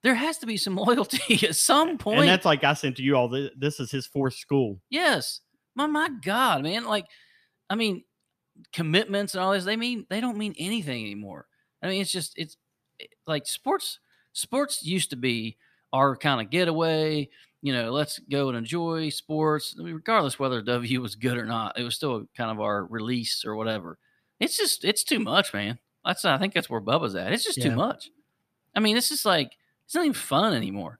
there has to be some loyalty at some point. And that's like I sent to you all: this is his fourth school. Yes, my my God, man! Like, I mean, commitments and all this—they mean they don't mean anything anymore. I mean, it's just it's it, like sports. Sports used to be our kind of getaway. You know, let's go and enjoy sports, I mean, regardless whether W was good or not. It was still kind of our release or whatever. It's just it's too much, man. That's, I think that's where Bubba's at. It's just yeah. too much. I mean, this is like it's not even fun anymore.